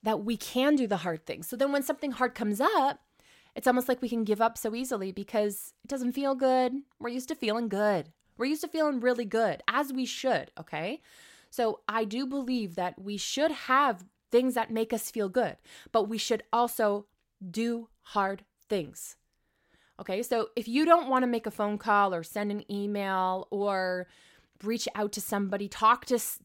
that we can do the hard thing so then when something hard comes up, it's almost like we can give up so easily because it doesn't feel good. We're used to feeling good. We're used to feeling really good, as we should, okay? So I do believe that we should have things that make us feel good, but we should also do hard things, okay? So if you don't want to make a phone call or send an email or reach out to somebody talk to